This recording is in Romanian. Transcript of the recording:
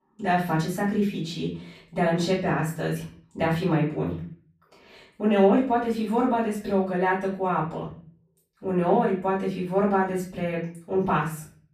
de a face sacrificii, de a începe astăzi, de a fi mai buni. Uneori poate fi vorba despre o găleată cu apă. Uneori poate fi vorba despre un pas.